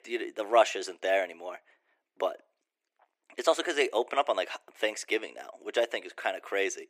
the, the rush isn't there anymore. But it's also because they open up on like Thanksgiving now, which I think is kind of crazy.